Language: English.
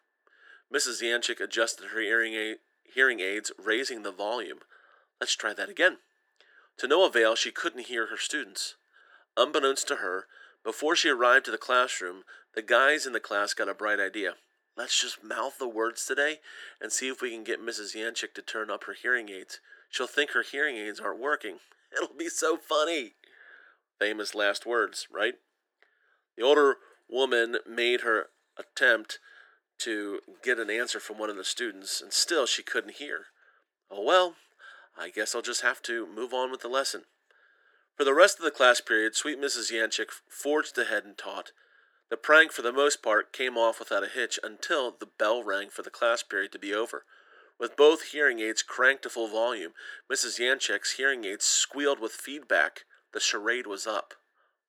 Mrs. Yanchik adjusted her hearing aids, raising the volume. Let's try that again. To no avail, she couldn't hear her students. Unbeknownst to her, before she arrived to the classroom, the guys in the class got a bright idea. Let's just mouth the words today, and see if we can get Mrs. Yanchik to turn up her hearing aids. She'll think her hearing aids aren't working. It'll be so funny. Famous last words, right? The older woman made her attempt. To get an answer from one of the students, and still she couldn't hear. Oh well, I guess I'll just have to move on with the lesson. For the rest of the class period, Sweet Mrs. Yanchik forged ahead and taught. The prank, for the most part, came off without a hitch until the bell rang for the class period to be over. With both hearing aids cranked to full volume, Mrs. Yanchik's hearing aids squealed with feedback. The charade was up.